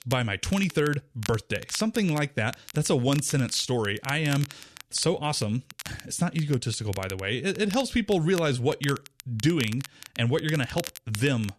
by my 23rd birthday, something like that. That's a one sentence story. I am so awesome. It's not egotistical, by the way. It, it helps people realize what you're doing and what you're going to help them